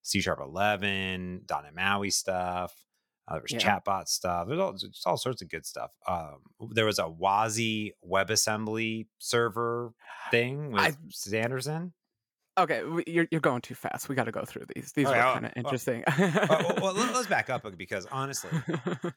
c sharp 11 dotnet Maui stuff uh, there's yeah. chatbot stuff there's all there's all sorts of good stuff um, there was a wazi web assembly server thing with I've- sanderson Okay, you're you're going too fast. We got to go through these. These okay, are kind of interesting. well, well, let's back up because honestly,